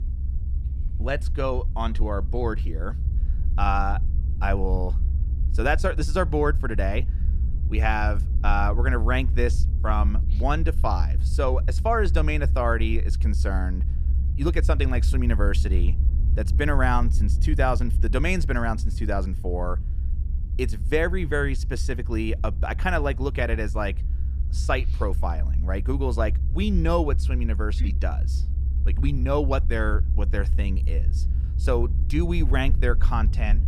let's go onto our board here uh, i will so that's our, this is our board for today we have uh, we're going to rank this from one to five so as far as domain authority is concerned you look at something like swim university that's been around since 2000 the domain's been around since 2004 it's very very specifically a, i kind of like look at it as like site profiling right google's like we know what swim university does like we know what their what their thing is so do we rank their content